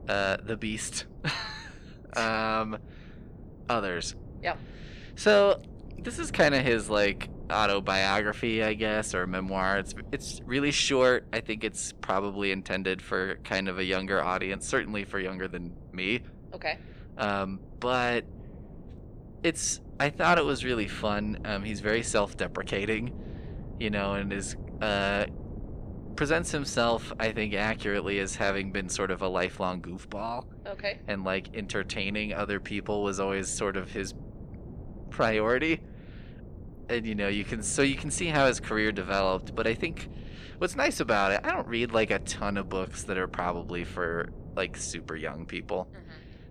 uh the beast um others yep so this is kind of his like autobiography i guess or memoir it's it's really short i think it's probably intended for kind of a younger audience certainly for younger than me okay um but it's I thought it was really fun. Um he's very self-deprecating, you know, and is uh presents himself I think accurately as having been sort of a lifelong goofball. Okay. And like entertaining other people was always sort of his priority. And you know, you can so you can see how his career developed, but I think what's nice about it, I don't read like a ton of books that are probably for like super young people. Mhm